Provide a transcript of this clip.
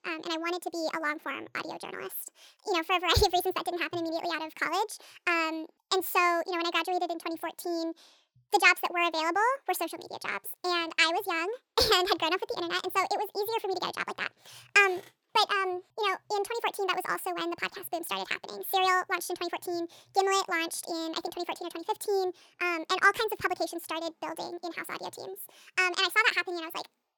and I wanted to be a long-form audio journalist. You know, for a variety of reasons that didn't happen immediately out of college. Um and so, you know, when I graduated in 2014, the jobs that were available were social media jobs and i was young and had grown up with the internet and so it was easier for me to get a job like that um, but um, you know in 2014 that was also when the podcast boom started happening serial launched in 2014 gimlet launched in i think 2014 or 2015 um, and all kinds of publications started building in-house audio teams um, and i saw that happening and i was like